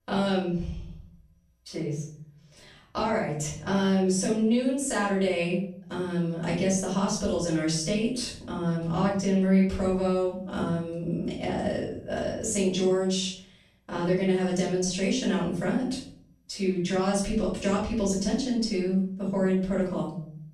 Jeez. Um, All right, um, so noon Saturday. Um, I guess the hospitals in our state, um, Ogden, Marie Provo, um, uh, uh, St. George, uh, they're going to have a demonstration out in front to draw, as people, draw people's attention to the horrid protocol.